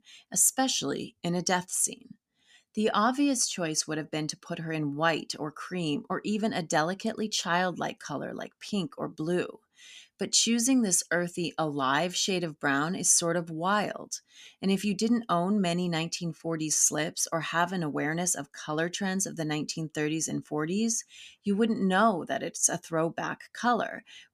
especially in a death scene. The obvious choice would have been to put her in white or cream or even a delicately childlike color like pink or blue. But choosing this earthy, alive shade of brown is sort of wild, and if you didn't own many 1940s slips or have an awareness of color trends of the 1930s and 40s, you wouldn't know that it's a throwback color,